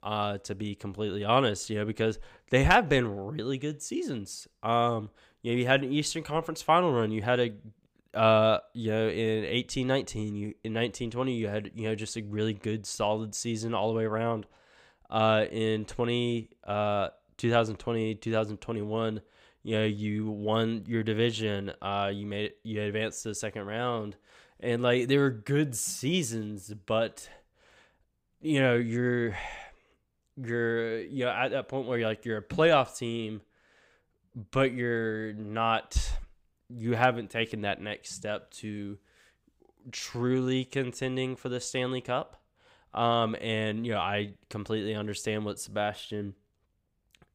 Uh, to be completely honest, you know, because they have been really good seasons. Um. You, know, you had an Eastern Conference final run. You had a uh you know, in eighteen nineteen, you in nineteen twenty you had, you know, just a really good, solid season all the way around. Uh in twenty uh 2020, 2021, you know, you won your division, uh you made you advanced to the second round and like they were good seasons, but you know, you're you're you know, at that point where you're like you're a playoff team but you're not, you haven't taken that next step to truly contending for the Stanley Cup. Um, and, you know, I completely understand what Sebastian,